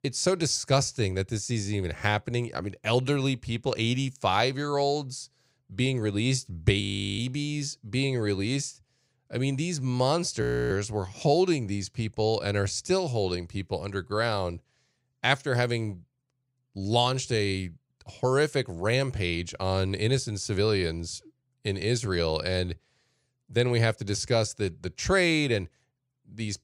it's so disgusting that this isn't even happening i mean elderly people 85 year olds being released babies being released i mean these monsters were holding these people and are still holding people underground after having launched a horrific rampage on innocent civilians in israel and then we have to discuss the, the trade and these